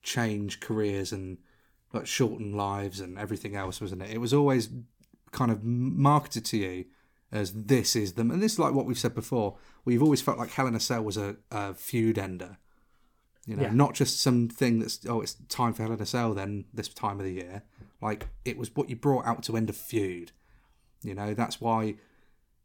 change careers and like, shorten lives and everything else, wasn't it? It was always kind of marketed to you as this is them. And this is like what we've said before we've always felt like Helena in a Cell was a, a feud ender. You know, yeah. not just something that's oh it's time for Hell in a Cell then this time of the year. Like it was what you brought out to end a feud. You know, that's why